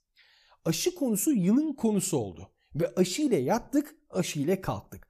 Aşı konusu yılın konusu oldu ve aşı ile yattık, aşı ile kalktık.